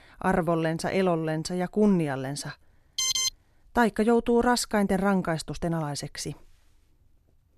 arvollensa, elollensa ja kunniallensa. Taikka joutuu raskainten rankaistusten alaiseksi.